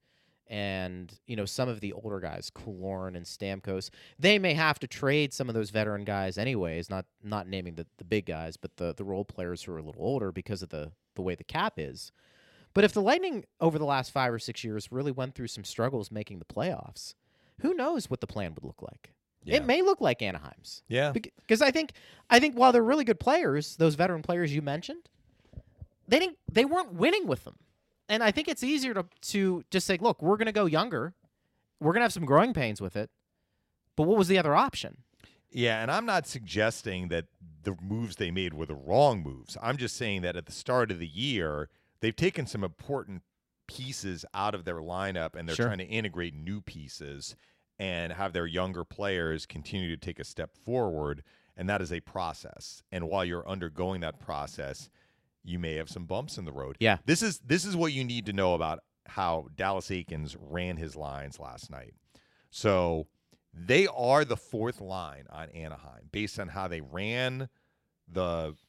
and you know some of the older guys, Kulorn and Stamkos? They may have to trade some of those veteran guys anyways, not, not naming the, the big guys, but the, the role players who are a little older because of the, the way the cap is. But if the Lightning over the last five or six years really went through some struggles making the playoffs, who knows what the plan would look like? Yeah. It may look like Anaheim's. Yeah. Because I think I think while they're really good players, those veteran players you mentioned, they didn't they weren't winning with them. And I think it's easier to, to just say, look, we're gonna go younger. We're gonna have some growing pains with it, but what was the other option? Yeah, and I'm not suggesting that the moves they made were the wrong moves. I'm just saying that at the start of the year, they've taken some important pieces out of their lineup and they're sure. trying to integrate new pieces. And have their younger players continue to take a step forward. And that is a process. And while you're undergoing that process, you may have some bumps in the road. Yeah. This is this is what you need to know about how Dallas Aikens ran his lines last night. So they are the fourth line on Anaheim based on how they ran the,